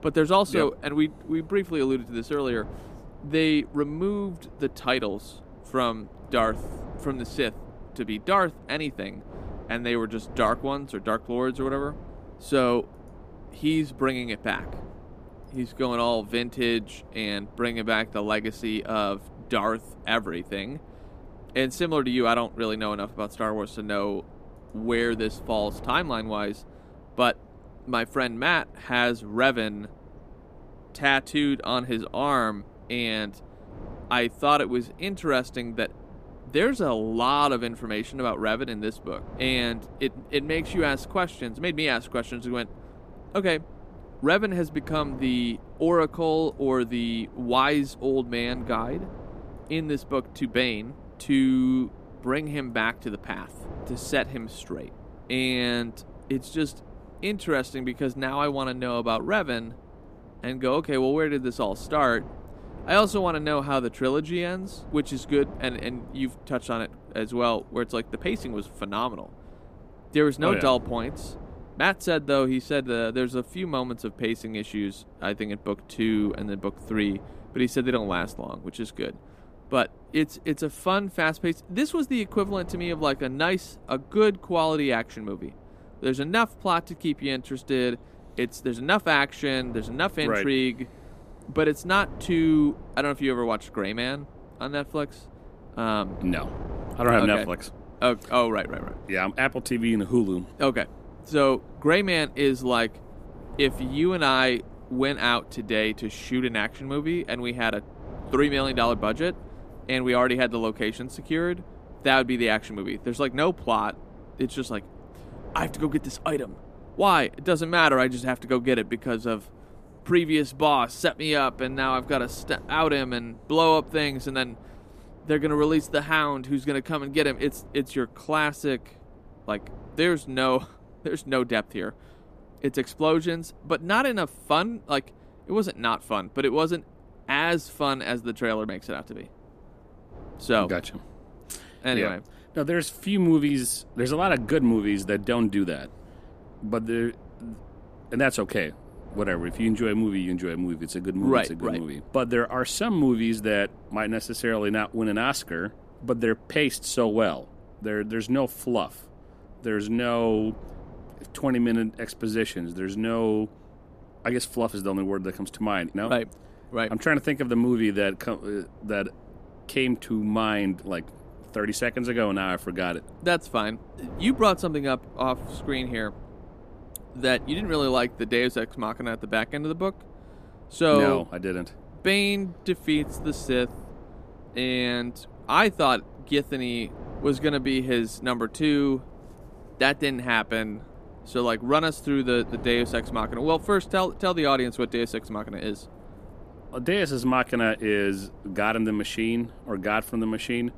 but there's also yep. and we we briefly alluded to this earlier they removed the titles from darth from the Sith to be Darth, anything, and they were just dark ones or dark lords or whatever. So he's bringing it back. He's going all vintage and bringing back the legacy of Darth, everything. And similar to you, I don't really know enough about Star Wars to know where this falls timeline wise, but my friend Matt has Revan tattooed on his arm, and I thought it was interesting that. There's a lot of information about Revan in this book. And it, it makes you ask questions, it made me ask questions. We went, okay, Revan has become the oracle or the wise old man guide in this book to Bane to bring him back to the path, to set him straight. And it's just interesting because now I want to know about Revan and go, okay, well, where did this all start? I also want to know how the trilogy ends, which is good and, and you've touched on it as well where it's like the pacing was phenomenal. There was no oh, yeah. dull points. Matt said though he said uh, there's a few moments of pacing issues, I think in book 2 and then book 3, but he said they don't last long, which is good. But it's it's a fun fast pace. This was the equivalent to me of like a nice a good quality action movie. There's enough plot to keep you interested. It's there's enough action, there's enough intrigue. Right. But it's not too. I don't know if you ever watched Gray Man on Netflix. Um, no, I don't okay. have Netflix. Okay. Oh, oh, right, right, right. Yeah, I'm Apple TV and Hulu. Okay, so Gray Man is like if you and I went out today to shoot an action movie and we had a three million dollar budget and we already had the location secured, that would be the action movie. There's like no plot. It's just like I have to go get this item. Why? It doesn't matter. I just have to go get it because of. Previous boss set me up, and now I've got to step out him and blow up things, and then they're gonna release the hound, who's gonna come and get him. It's it's your classic, like there's no there's no depth here. It's explosions, but not enough fun. Like it wasn't not fun, but it wasn't as fun as the trailer makes it out to be. So gotcha. Anyway, yeah. now there's few movies. There's a lot of good movies that don't do that, but there and that's okay. Whatever, if you enjoy a movie, you enjoy a movie. It's a good movie, right, it's a good right. movie. But there are some movies that might necessarily not win an Oscar, but they're paced so well. There, There's no fluff. There's no 20-minute expositions. There's no... I guess fluff is the only word that comes to mind, no? Right, right. I'm trying to think of the movie that, uh, that came to mind like 30 seconds ago, and now I forgot it. That's fine. You brought something up off screen here. That you didn't really like the Deus Ex Machina at the back end of the book, so no, I didn't. Bane defeats the Sith, and I thought Githany was going to be his number two. That didn't happen. So, like, run us through the, the Deus Ex Machina. Well, first, tell tell the audience what Deus Ex Machina is. Well, Deus Ex Machina is God in the machine or God from the machine,